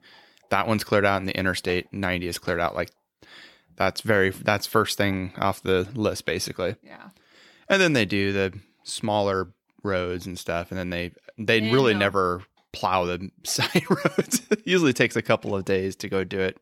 That one's cleared out, and the Interstate 90 is cleared out. Like that's very that's first thing off the list, basically. Yeah. And then they do the smaller roads and stuff, and then they they yeah, really no. never plow the side roads. it usually takes a couple of days to go do it.